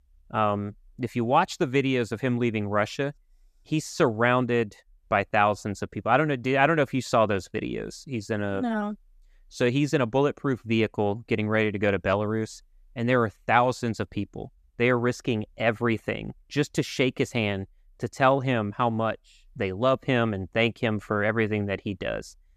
um, if you watch the videos of him leaving Russia he's surrounded by thousands of people I don't know I don't know if you saw those videos he's in a no. so he's in a bulletproof vehicle getting ready to go to Belarus and there are thousands of people they are risking everything just to shake his hand to tell him how much they love him and thank him for everything that he does.